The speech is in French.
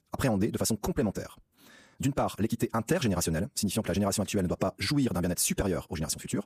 appréhendées de façon complémentaire. D'une part, l'équité intergénérationnelle, signifiant que la génération actuelle ne doit pas jouir d'un bien-être supérieur aux générations